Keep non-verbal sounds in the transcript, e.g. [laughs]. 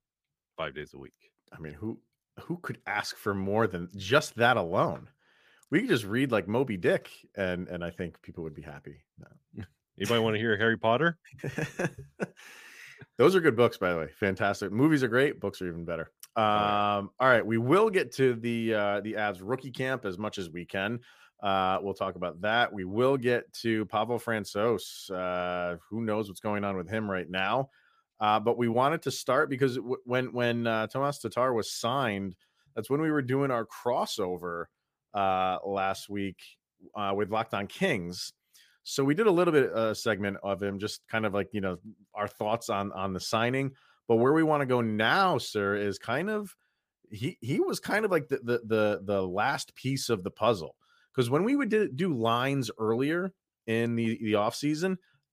5 days a week. I mean, who who could ask for more than just that alone? We could just read like Moby Dick and and I think people would be happy. Now. [laughs] Anybody want to hear Harry Potter? [laughs] Those are good books, by the way. Fantastic. Movies are great, books are even better. Um, all right. all right, we will get to the uh the ads rookie camp as much as we can. Uh, we'll talk about that. We will get to Pavel Francos. Uh, who knows what's going on with him right now? Uh, but we wanted to start because when when uh, Tomas Tatar was signed, that's when we were doing our crossover uh last week uh with Locked on Kings. So we did a little bit of uh, a segment of him just kind of like you know our thoughts on on the signing. But where we want to go now, sir, is kind of he, he was kind of like the, the, the, the last piece of the puzzle. Cause when we would do lines earlier in the, the offseason,